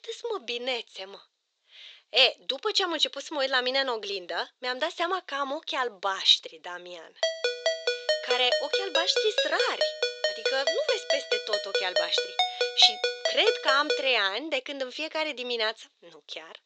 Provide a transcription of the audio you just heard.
te binețe, mă binețe-mă. E, după ce am început să mă uit la mine în oglindă, mi-am dat seama că am ochii albaștri, Damian. Care, ochii albaștri sunt rari. Adică nu vezi peste tot ochii albaștri. Și cred că am trei ani de când în fiecare dimineață, nu chiar,